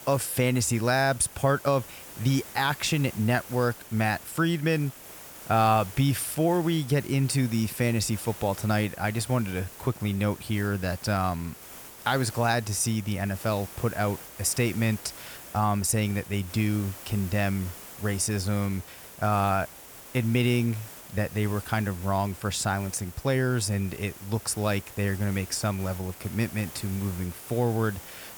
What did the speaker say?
of Fantasy Labs, part of the Action Network, Matt Friedman. Uh, before we get into the fantasy football tonight, I just wanted to quickly note here that um, I was glad to see the NFL put out a statement um, saying that they do condemn racism uh, admitting that they were kind of wrong for silencing players and it looks like they're going to make some level of commitment to moving forward